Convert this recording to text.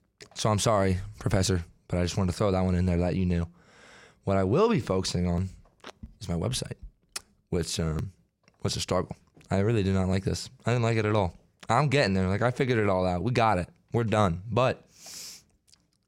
So I'm sorry, Professor, but I just wanted to throw that one in there that you knew. What I will be focusing on is my website, which um was a struggle. I really do not like this. I didn't like it at all. I'm getting there. Like I figured it all out. We got it. We're done. But